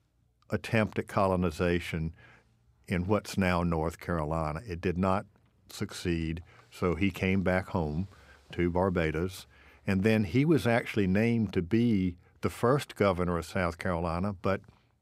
attempt at colonization in what's now North Carolina. It did not succeed so he came back home to barbados and then he was actually named to be the first governor of south carolina but